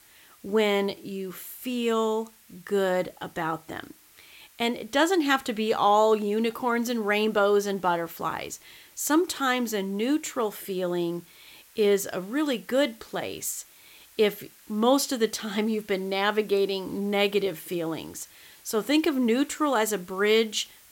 when you feel good about them. And it doesn't have to be all unicorns and rainbows and butterflies, sometimes a neutral feeling is a really good place. If most of the time you've been navigating negative feelings, so think of neutral as a bridge